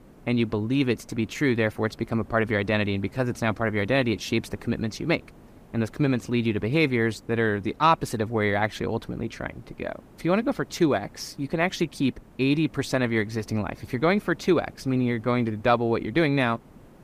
and you believe it to be true. Therefore, it's become a part of your identity. And because it's now part of your identity, it shapes the commitments you make. And those commitments lead you to behaviors that are the opposite of where you're actually ultimately trying to go. If you want to go for 2x, you can actually keep 80% of your existing life. If you're going for 2x, meaning you're going to double what you're doing now